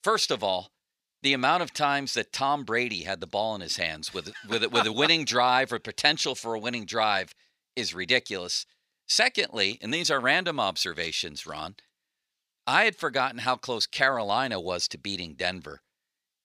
First of all, the amount of times that Tom Brady had the ball in his hands with, with, with, a, with a winning drive or potential for a winning drive is ridiculous. Secondly, and these are random observations, Ron, I had forgotten how close Carolina was to beating Denver.